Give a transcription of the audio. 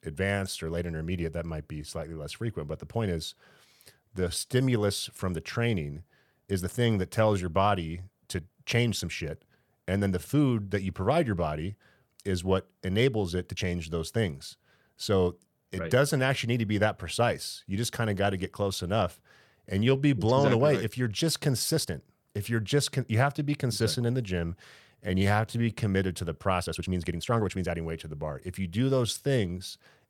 advanced or late intermediate, that might be slightly less frequent. But the point is, the stimulus from the training. Is the thing that tells your body to change some shit. And then the food that you provide your body is what enables it to change those things. So it right. doesn't actually need to be that precise. You just kind of got to get close enough and you'll be blown exactly away right. if you're just consistent. If you're just, con- you have to be consistent okay. in the gym and you have to be committed to the process, which means getting stronger, which means adding weight to the bar. If you do those things